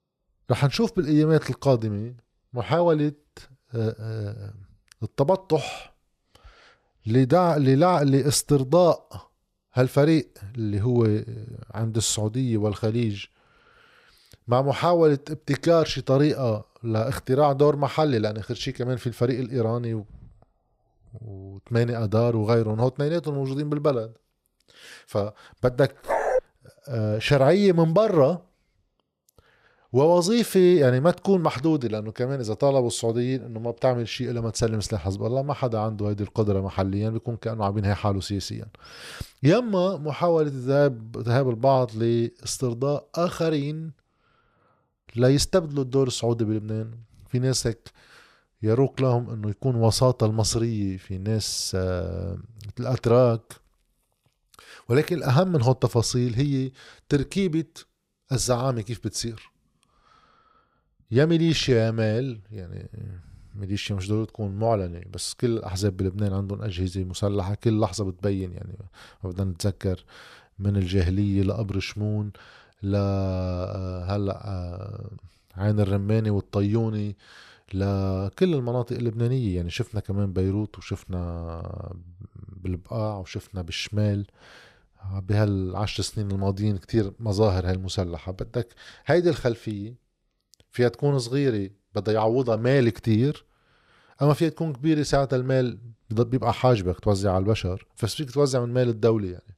نشوف بالايامات القادمه محاوله آه آه التبطح لدع لاسترضاء هالفريق اللي هو عند السعودية والخليج مع محاولة ابتكار شي طريقة لاختراع دور محلي لان اخر شي كمان في الفريق الايراني وثماني ادار وغيرهم هو ثمانيتهم موجودين بالبلد فبدك شرعية من برا ووظيفة يعني ما تكون محدودة لأنه كمان إذا طالبوا السعوديين أنه ما بتعمل شيء إلا ما تسلم سلاح حزب الله ما حدا عنده هيدي القدرة محليا بيكون كأنه عم هي حاله سياسيا يما محاولة ذهاب البعض لاسترضاء آخرين ليستبدلوا الدور السعودي بلبنان في ناس يروق لهم أنه يكون وساطة المصرية في ناس مثل آه الأتراك ولكن الأهم من هالتفاصيل هي تركيبة الزعامة كيف بتصير يا ميليشيا يا مال يعني ميليشيا مش ضروري تكون معلنه بس كل الاحزاب بلبنان عندهم اجهزه مسلحه كل لحظه بتبين يعني بدنا نتذكر من الجاهليه لقبر شمون ل عين الرماني والطيوني لكل المناطق اللبنانيه يعني شفنا كمان بيروت وشفنا بالبقاع وشفنا بالشمال بهالعشر سنين الماضيين كتير مظاهر هاي المسلحة بدك هيدي الخلفيه فيها تكون صغيرة بدها يعوضها مال كتير أما فيها تكون كبيرة ساعة المال بيبقى حاجبك توزع على البشر فش فيك توزع من مال الدولة يعني